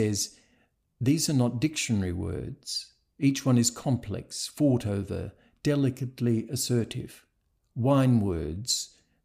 these are not dictionary words each one is complex fought over delicately assertive wine words